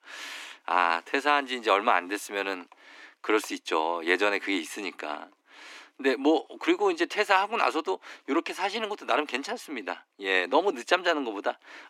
아, 퇴사한 지 이제 얼마 안 됐으면 그럴 수 있죠. 예전에 그게 있으니까. 네, 뭐, 그리고 이제 퇴사하고 나서도 이렇게 사시는 것도 나름 괜찮습니다. 예, 너무 늦잠 자는 것보다